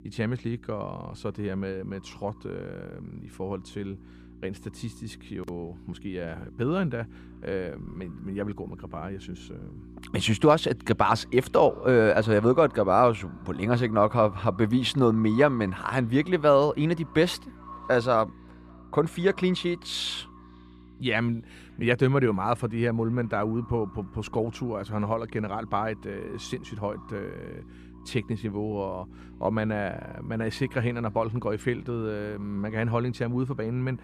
i Champions League, og så det her med, med Trot, øh, i forhold til rent statistisk, jo måske er bedre end endda. Øh, men, men jeg vil gå med Grabar, jeg synes. Øh. Men synes du også, at Grabars efterår, øh, altså jeg ved godt, Grabar også på længere sigt nok har, har bevist noget mere, men har han virkelig været en af de bedste? Altså, kun fire clean sheets? Ja, men jeg dømmer det jo meget for de her målmænd, der er ude på, på, på skovtur. Altså, han holder generelt bare et øh, sindssygt højt øh, teknisk niveau, og, og man, er, man er i sikre hænder, når bolden går i feltet. Øh, man kan have en holdning til ham ude for banen. Men,